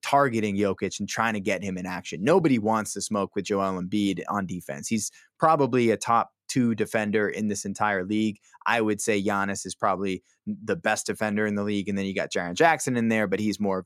targeting Jokic and trying to get him in action. Nobody wants to smoke with Joel Embiid on defense. He's probably a top two defender in this entire league. I would say Giannis is probably the best defender in the league. And then you got Jaron Jackson in there, but he's more